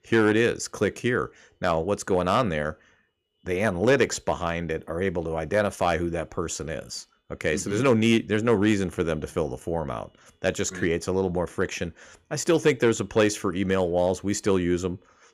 here it is. Click here. Now, what's going on there? The analytics behind it are able to identify who that person is. Okay, mm-hmm. so there's no need, there's no reason for them to fill the form out. That just right. creates a little more friction. I still think there's a place for email walls. We still use them.